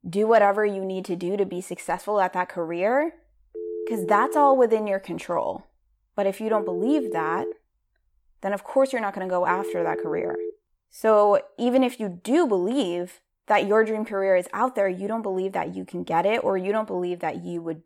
do whatever you need to do to be successful at that career. Cause that's all within your control. But if you don't believe that, then of course you're not going to go after that career. So even if you do believe that your dream career is out there, you don't believe that you can get it or you don't believe that you would